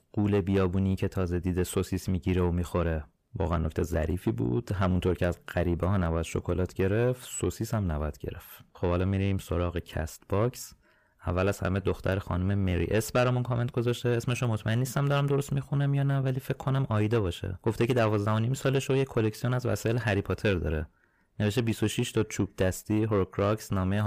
قول بیابونی که تازه دیده سوسیس میگیره و میخوره واقعا نکته ظریفی بود همونطور که از غریبه ها نباید شکلات گرفت سوسیس هم نباید گرفت خب حالا میریم سراغ کست باکس اول از همه دختر خانم مری اس برامون کامنت گذاشته اسمش رو مطمئن نیستم دارم درست میخونم یا نه ولی فکر کنم آیدا باشه گفته که دوازده و سالش یه کلکسیون از وسایل هری پاتر داره نوشته 26 تا چوب دستی هوروکراکس نامه